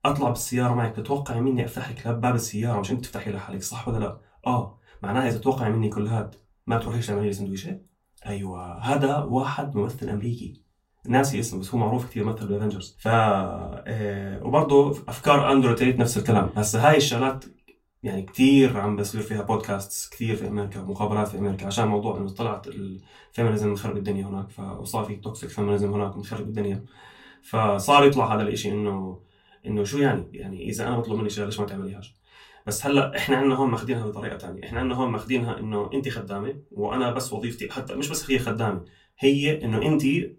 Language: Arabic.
أطلع بالسيارة معك تتوقع مني أفتح لك باب السيارة مش أنت تفتحي لحالك صح ولا لا؟ آه معناها إذا تتوقع مني كل هاد ما بتروحيش تعملي لي سندويشة؟ أيوة هذا واحد ممثل أمريكي ناسي اسمه بس هو معروف كثير مثل بافنجرز ف وبرضه افكار اندرو تيت نفس الكلام هسه هاي الشغلات يعني كثير عم بصير فيها بودكاست كثير في امريكا ومقابلات في امريكا عشان موضوع انه طلعت الفيمينزم مخرب الدنيا هناك فصار في توكسيك فيمينزم هناك مخرب الدنيا فصار يطلع هذا الاشي انه انه شو يعني يعني اذا انا بطلب منك شغله ليش ما تعمليهاش بس هلا احنا عندنا هون ماخذينها بطريقه تانية احنا عندنا هون ماخذينها انه انت خدامه وانا بس وظيفتي حتى مش بس هي خدامه خد هي انه انت